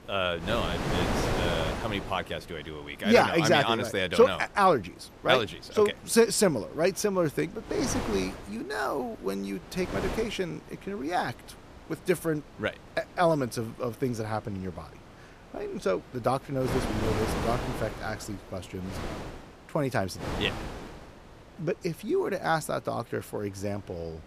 uh, no, I, it's uh, how many podcasts do I do a week? I yeah, don't know. exactly. I mean, honestly, right. I don't so, know. A- allergies, right? allergies. Okay. So, so similar, right? Similar thing, but basically, you know, when you take medication, it can react with different right. elements of, of things that happen in your body, right? And so the doctor knows this. We know this. The doctor, in fact, asks these questions. 20 times a day yeah but if you were to ask that doctor for example,